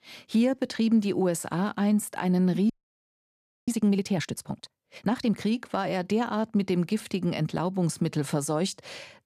Hier betrieben die USA einst einen riesigen Militärstützpunkt. Nach dem Krieg war er derart mit dem giftigen Entlaubungsmittel verseucht,